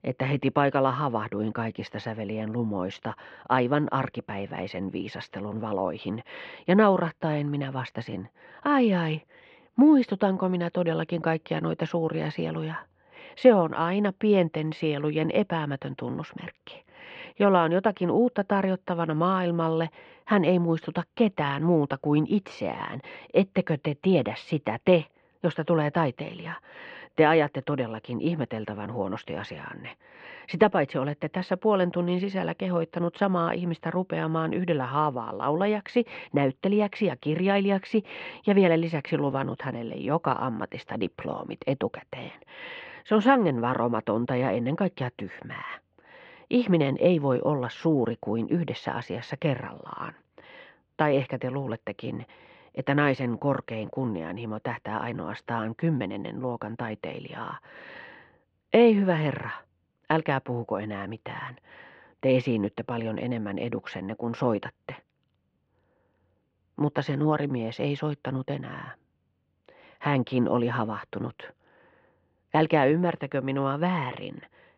että heti paikalla havahduin kaikista sävelien lumoista aivan arkipäiväisen viisastelun valoihin. Ja naurahtaen minä vastasin, ai ai, muistutanko minä todellakin kaikkia noita suuria sieluja? Se on aina pienten sielujen epäämätön tunnusmerkki. Jolla on jotakin uutta tarjottavana maailmalle, hän ei muistuta ketään muuta kuin itseään. Ettekö te tiedä sitä te, josta tulee taiteilija. Te ajatte todellakin ihmeteltävän huonosti asiaanne. Sitä paitsi olette tässä puolen tunnin sisällä kehoittanut samaa ihmistä rupeamaan yhdellä haavaa laulajaksi, näyttelijäksi ja kirjailijaksi ja vielä lisäksi luvannut hänelle joka ammatista diploomit etukäteen. Se on sangen varomatonta ja ennen kaikkea tyhmää. Ihminen ei voi olla suuri kuin yhdessä asiassa kerrallaan. Tai ehkä te luulettekin, että naisen korkein kunnianhimo tähtää ainoastaan kymmenennen luokan taiteilijaa. Ei hyvä herra, älkää puhuko enää mitään. Te esiinnytte paljon enemmän eduksenne kuin soitatte. Mutta se nuori mies ei soittanut enää. Hänkin oli havahtunut. Älkää ymmärtäkö minua väärin,